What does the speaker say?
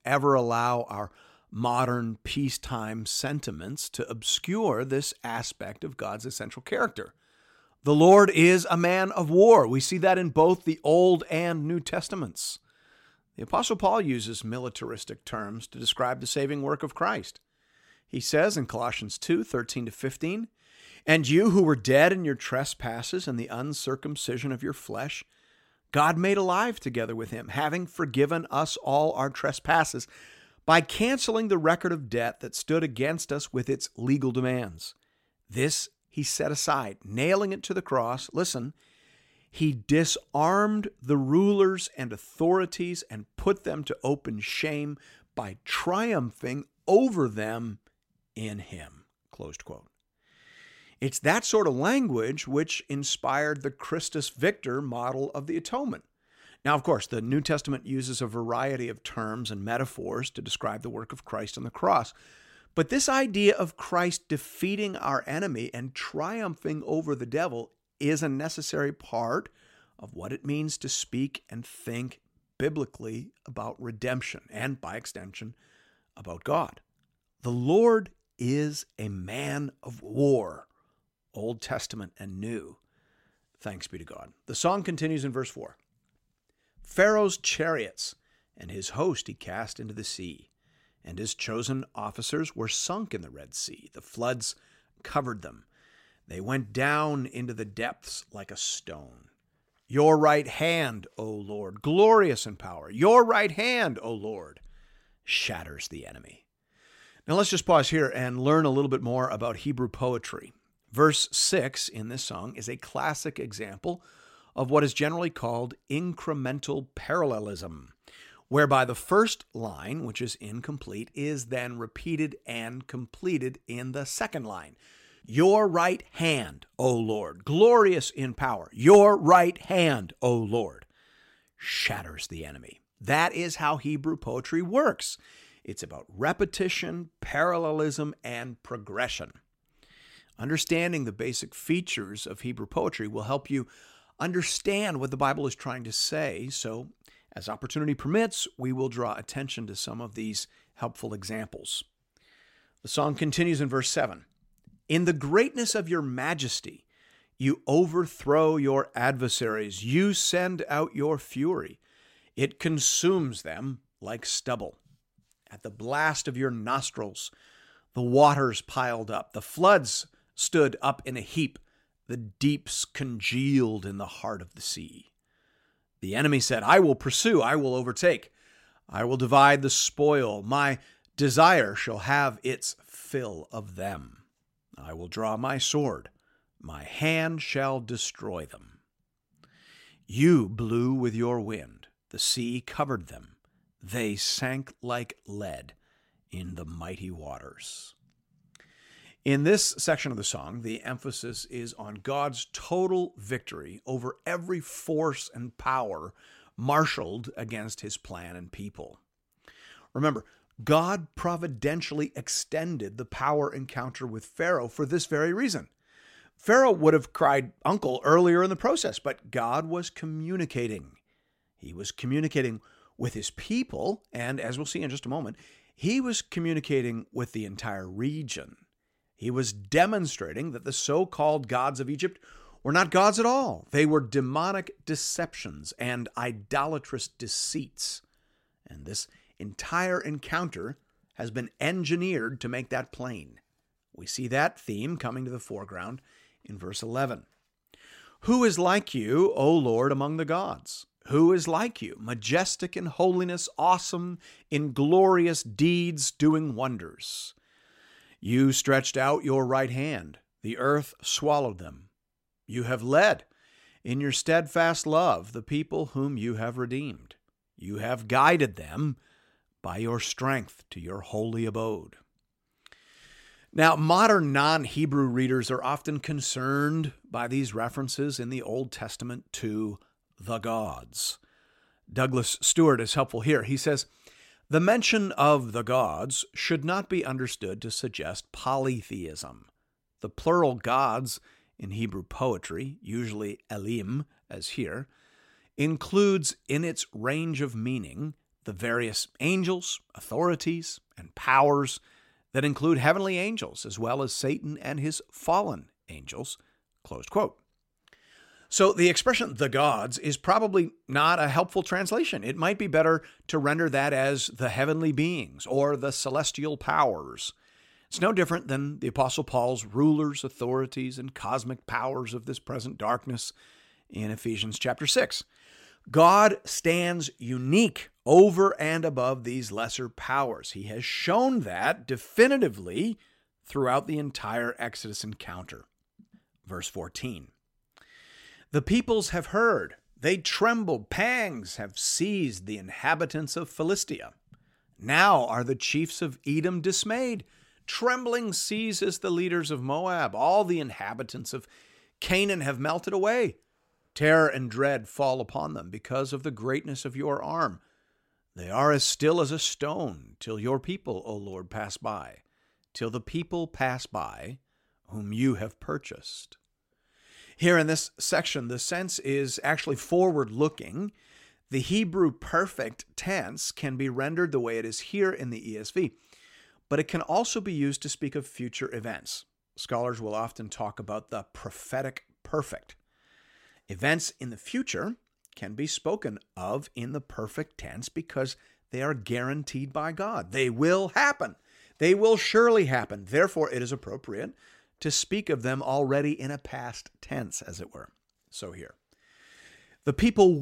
ever allow our modern peacetime sentiments to obscure this aspect of God's essential character. The Lord is a man of war. We see that in both the Old and New Testaments. The Apostle Paul uses militaristic terms to describe the saving work of Christ. He says in Colossians 2:13 to 15, "And you who were dead in your trespasses and the uncircumcision of your flesh, God made alive together with Him, having forgiven us all our trespasses, by canceling the record of debt that stood against us with its legal demands. This." He set aside, nailing it to the cross. Listen, he disarmed the rulers and authorities and put them to open shame by triumphing over them in him. Closed quote. It's that sort of language which inspired the Christus Victor model of the atonement. Now, of course, the New Testament uses a variety of terms and metaphors to describe the work of Christ on the cross. But this idea of Christ defeating our enemy and triumphing over the devil is a necessary part of what it means to speak and think biblically about redemption and, by extension, about God. The Lord is a man of war, Old Testament and New. Thanks be to God. The song continues in verse 4 Pharaoh's chariots and his host he cast into the sea. And his chosen officers were sunk in the Red Sea. The floods covered them. They went down into the depths like a stone. Your right hand, O Lord, glorious in power, your right hand, O Lord, shatters the enemy. Now let's just pause here and learn a little bit more about Hebrew poetry. Verse six in this song is a classic example of what is generally called incremental parallelism whereby the first line which is incomplete is then repeated and completed in the second line your right hand o lord glorious in power your right hand o lord shatters the enemy that is how hebrew poetry works it's about repetition parallelism and progression understanding the basic features of hebrew poetry will help you understand what the bible is trying to say so as opportunity permits, we will draw attention to some of these helpful examples. The song continues in verse 7. In the greatness of your majesty, you overthrow your adversaries, you send out your fury. It consumes them like stubble. At the blast of your nostrils, the waters piled up, the floods stood up in a heap, the deeps congealed in the heart of the sea. The enemy said, I will pursue, I will overtake, I will divide the spoil, my desire shall have its fill of them. I will draw my sword, my hand shall destroy them. You blew with your wind, the sea covered them, they sank like lead in the mighty waters. In this section of the song, the emphasis is on God's total victory over every force and power marshaled against his plan and people. Remember, God providentially extended the power encounter with Pharaoh for this very reason. Pharaoh would have cried, Uncle, earlier in the process, but God was communicating. He was communicating with his people, and as we'll see in just a moment, he was communicating with the entire region. He was demonstrating that the so called gods of Egypt were not gods at all. They were demonic deceptions and idolatrous deceits. And this entire encounter has been engineered to make that plain. We see that theme coming to the foreground in verse 11. Who is like you, O Lord, among the gods? Who is like you, majestic in holiness, awesome in glorious deeds, doing wonders? You stretched out your right hand, the earth swallowed them. You have led in your steadfast love the people whom you have redeemed. You have guided them by your strength to your holy abode. Now, modern non Hebrew readers are often concerned by these references in the Old Testament to the gods. Douglas Stewart is helpful here. He says, the mention of the gods should not be understood to suggest polytheism. The plural gods in Hebrew poetry, usually elim as here, includes in its range of meaning the various angels, authorities, and powers that include heavenly angels as well as Satan and his fallen angels. So, the expression the gods is probably not a helpful translation. It might be better to render that as the heavenly beings or the celestial powers. It's no different than the Apostle Paul's rulers, authorities, and cosmic powers of this present darkness in Ephesians chapter 6. God stands unique over and above these lesser powers. He has shown that definitively throughout the entire Exodus encounter. Verse 14. The peoples have heard. They tremble. Pangs have seized the inhabitants of Philistia. Now are the chiefs of Edom dismayed. Trembling seizes the leaders of Moab. All the inhabitants of Canaan have melted away. Terror and dread fall upon them because of the greatness of your arm. They are as still as a stone till your people, O Lord, pass by, till the people pass by whom you have purchased. Here in this section, the sense is actually forward looking. The Hebrew perfect tense can be rendered the way it is here in the ESV, but it can also be used to speak of future events. Scholars will often talk about the prophetic perfect. Events in the future can be spoken of in the perfect tense because they are guaranteed by God. They will happen, they will surely happen. Therefore, it is appropriate. To speak of them already in a past tense, as it were. So, here, the people